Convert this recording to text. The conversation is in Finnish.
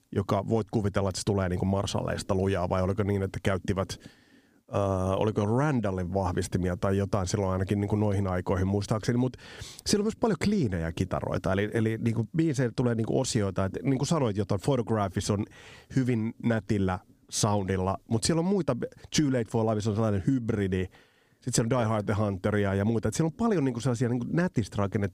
joka voit kuvitella, että se tulee niin marsalleista lujaa, vai oliko niin, että käyttivät... Uh, oliko Randallin vahvistimia tai jotain silloin ainakin niin noihin aikoihin muistaakseni, mutta siellä on myös paljon kliinejä kitaroita, eli, eli niin biiseille tulee niin kuin osioita, että niin kuin sanoit jotain, Photographis on hyvin nätillä soundilla, mutta siellä on muita, Too Late for on sellainen hybridi, sitten siellä on Die Hard Hunteria ja muita, et siellä on paljon niin niin nätistä